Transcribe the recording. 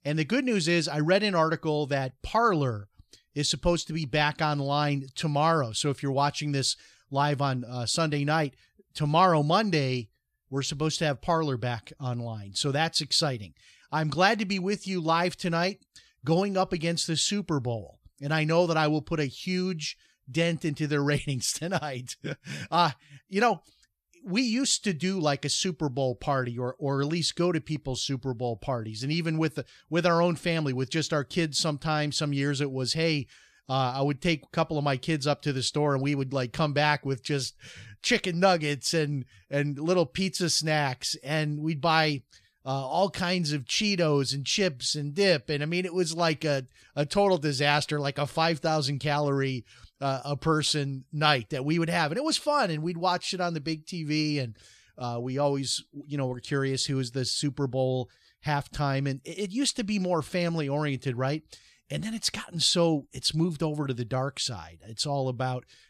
And the good news is, I read an article that Parlor is supposed to be back online tomorrow. So if you're watching this live on uh, Sunday night, tomorrow, Monday, we're supposed to have Parlor back online, so that's exciting. I'm glad to be with you live tonight, going up against the Super Bowl, and I know that I will put a huge dent into their ratings tonight. Uh, you know, we used to do like a Super Bowl party, or or at least go to people's Super Bowl parties, and even with the with our own family, with just our kids. Sometimes, some years it was, hey. Uh, I would take a couple of my kids up to the store and we would like come back with just chicken nuggets and and little pizza snacks and we'd buy uh, all kinds of Cheetos and chips and dip and I mean, it was like a a total disaster, like a 5,000 calorie uh, a person night that we would have and it was fun and we'd watch it on the big TV and uh, we always you know were curious who was the Super Bowl halftime and it used to be more family oriented, right? and then it's gotten so it's moved over to the dark side. It's all about